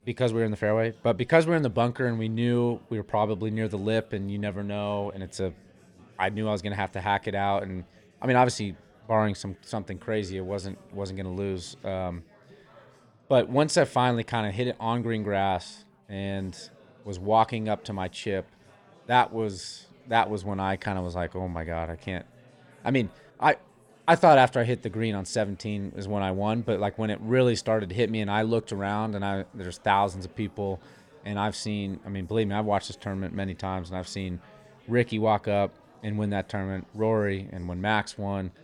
because we were in the fairway, but because we we're in the bunker and we knew we were probably near the lip and you never know. And it's a, I knew I was going to have to hack it out. And I mean, obviously barring some, something crazy, it wasn't, wasn't going to lose. Um, but once I finally kind of hit it on green grass and was walking up to my chip, that was, that was when I kind of was like, Oh my God, I can't, I mean, I, I thought after I hit the green on 17 is when I won, but like when it really started to hit me, and I looked around, and I there's thousands of people, and I've seen. I mean, believe me, I've watched this tournament many times, and I've seen Ricky walk up and win that tournament, Rory, and when Max won,